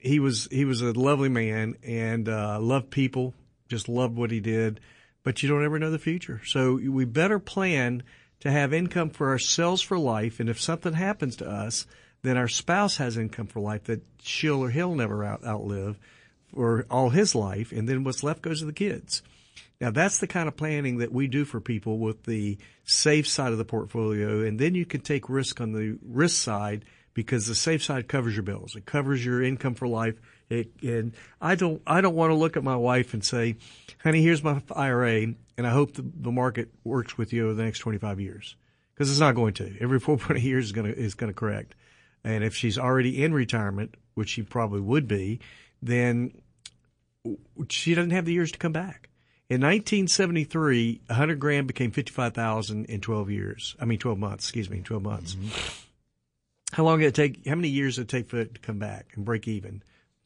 he was, he was a lovely man and uh, loved people. Just loved what he did. But you don't ever know the future, so we better plan to have income for ourselves for life. And if something happens to us, then our spouse has income for life that she'll or he'll never outlive for all his life. And then what's left goes to the kids. Now, that's the kind of planning that we do for people with the safe side of the portfolio. And then you can take risk on the risk side because the safe side covers your bills. It covers your income for life. It, and I don't, I don't want to look at my wife and say, honey, here's my IRA, and I hope the, the market works with you over the next 25 years because it's not going to. Every 4.0 years is, is going to correct. And if she's already in retirement, which she probably would be, then she doesn't have the years to come back in 1973 100 grand became 55000 in 12 years i mean 12 months excuse me 12 months mm-hmm. how long did it take how many years did it take for it to come back and break even